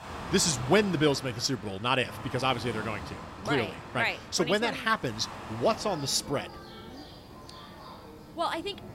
this is when the Bills make the Super Bowl, not if, because obviously they're going to, clearly. Right. right. right. So, when that happens, what's on the spread? Mm-hmm. Well, I think